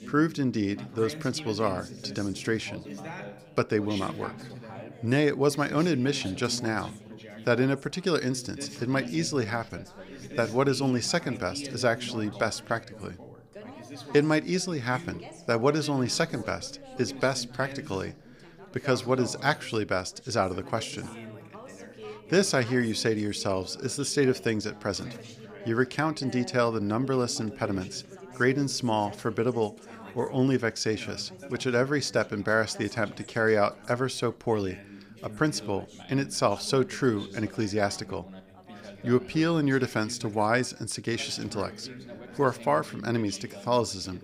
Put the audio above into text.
Proved indeed those principles are to demonstration, but they will not work. Nay, it was my own admission just now that in a particular instance it might easily happen that what is only second best is actually best practically it might easily happen that what is only second best is best practically because what is actually best is out of the question. this i hear you say to yourselves is the state of things at present you recount in detail the numberless impediments great and small forbiddable or only vexatious which at every step embarrass the attempt to carry out ever so poorly a principle in itself so true and ecclesiastical. You appeal in your defense to wise and sagacious intellects who are far from enemies to Catholicism